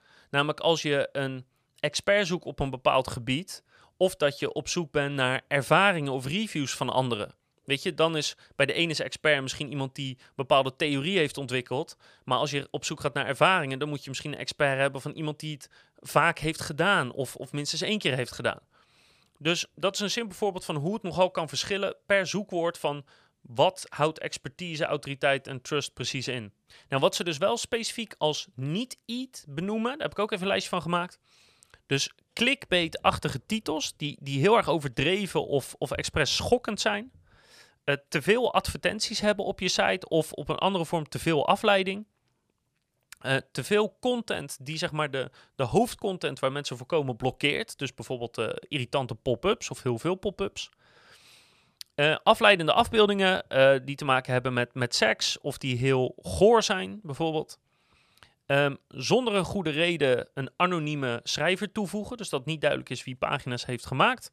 Namelijk als je een expert zoekt op een bepaald gebied. Of dat je op zoek bent naar ervaringen of reviews van anderen. Weet je, dan is bij de ene zijn expert misschien iemand die bepaalde theorie heeft ontwikkeld. Maar als je op zoek gaat naar ervaringen, dan moet je misschien een expert hebben van iemand die het vaak heeft gedaan. Of, of minstens één keer heeft gedaan. Dus dat is een simpel voorbeeld van hoe het nogal kan verschillen per zoekwoord van wat houdt expertise, autoriteit en trust precies in. Nou, wat ze dus wel specifiek als niet-iet benoemen, daar heb ik ook even een lijstje van gemaakt. Dus clickbait-achtige titels die, die heel erg overdreven of, of expres schokkend zijn. Uh, te veel advertenties hebben op je site of op een andere vorm te veel afleiding. Uh, te veel content die zeg maar, de, de hoofdcontent waar mensen voor komen blokkeert, dus bijvoorbeeld uh, irritante pop-ups of heel veel pop-ups. Uh, afleidende afbeeldingen uh, die te maken hebben met, met seks of die heel goor zijn, bijvoorbeeld. Um, zonder een goede reden een anonieme schrijver toevoegen, dus dat niet duidelijk is wie pagina's heeft gemaakt.